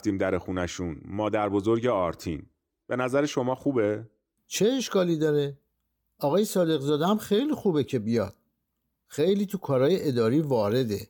در خونشون مادر بزرگ آرتین به نظر شما خوبه؟ چه اشکالی داره؟ آقای صادقزادهم خیلی خوبه که بیاد خیلی تو کارهای اداری وارده